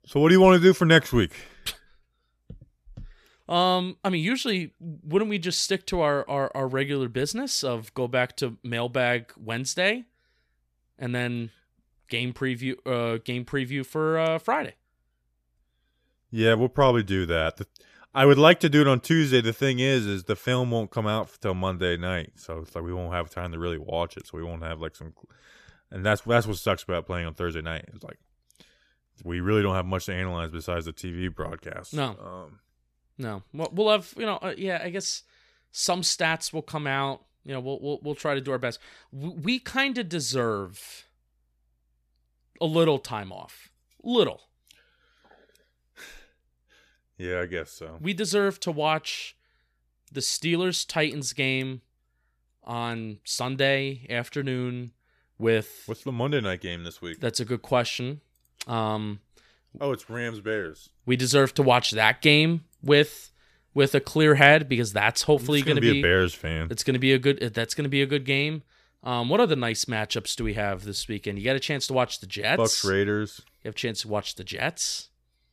So, what do you want to do for next week? um, I mean, usually, wouldn't we just stick to our, our our regular business of go back to mailbag Wednesday, and then game preview, uh game preview for uh Friday. Yeah, we'll probably do that. The, I would like to do it on Tuesday. The thing is is the film won't come out till Monday night. So it's like we won't have time to really watch it, so we won't have like some and that's that's what sucks about playing on Thursday night. It's like we really don't have much to analyze besides the TV broadcast. No. Um no. We'll, we'll have, you know, uh, yeah, I guess some stats will come out. You know, we'll we'll we'll try to do our best. We, we kind of deserve a little time off. Little yeah, I guess so. We deserve to watch the Steelers Titans game on Sunday afternoon with What's the Monday night game this week? That's a good question. Um, oh it's Rams Bears. We deserve to watch that game with with a clear head because that's hopefully it's gonna, gonna be, be a Bears fan. It's gonna be a good that's gonna be a good game. Um, what other nice matchups do we have this weekend? You got a chance to watch the Jets? Bucks Raiders. You have a chance to watch the Jets.